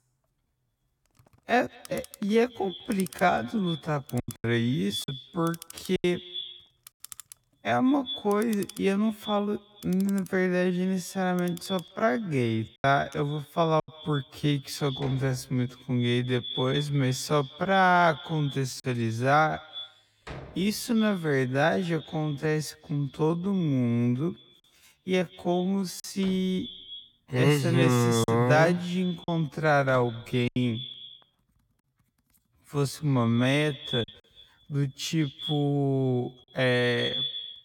é, é, e é complicado lutar contra isso porque é uma coisa, e eu não falo, na verdade, necessariamente só para gay, tá? Eu vou falar o porquê que isso acontece muito com gay depois, mas só pra contextualizar, isso na verdade acontece com todo mundo, e é como se essa é, necessidade hum. de encontrar alguém fosse uma meta do tipo, é,